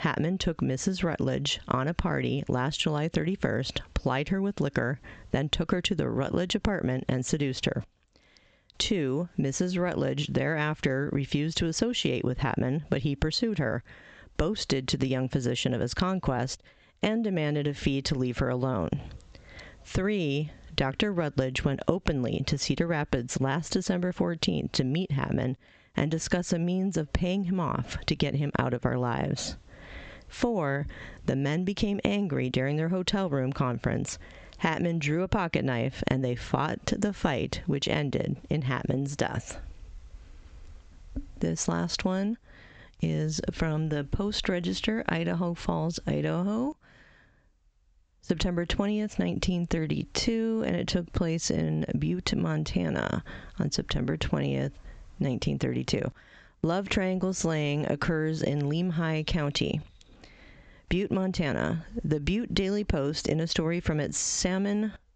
took Mrs. Rutledge on a party last July 31st, plied her with liquor, then took her to the Rutledge apartment and seduced her. 2. Mrs. Rutledge thereafter refused to associate with Hatman, but he pursued her, boasted to the young physician of his conquest, and demanded a fee to leave her alone. 3. Dr. Rutledge went openly to Cedar Rapids last December 14th to meet Hatman. And discuss a means of paying him off to get him out of our lives. Four, the men became angry during their hotel room conference. Hatman drew a pocket knife and they fought the fight, which ended in Hatman's death. This last one is from the Post Register, Idaho Falls, Idaho. September 20th, 1932, and it took place in Butte, Montana on September 20th nineteen thirty two. Love triangle slaying occurs in Leemehigh County. Butte, Montana. The Butte Daily Post in a story from its Salmon